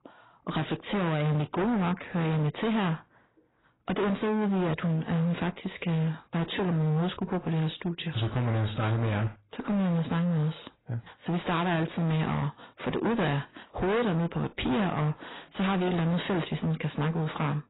at, at reflektere over, er jeg egentlig god nok? Hører jeg egentlig til her? Og det endte så ud i, at hun, at hun faktisk øh, var i tvivl om, at hun overhovedet skulle gå på det her studie. Og så kommer hun ind og snakker med jer? Så kommer hun ind og snakker med os. Ja. Så vi starter altid med at få det ud af hovedet og ned på papir, og så har vi et eller andet fælles, vi sådan kan snakke ud fra.